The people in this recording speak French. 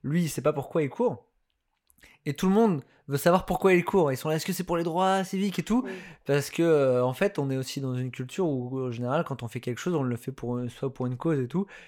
lui ne sait pas pourquoi il court et tout le monde veut savoir pourquoi il court ils sont là, est-ce que c'est pour les droits civiques et tout oui. parce que en fait on est aussi dans une culture où en général quand on fait quelque chose on le fait pour soit pour une cause et tout